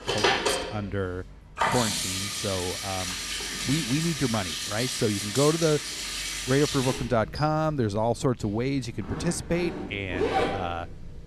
collapsed under the quarantine so um, we we need your money right so you can go to the RadioFreeBookham.com. There's all sorts of ways you can participate and uh,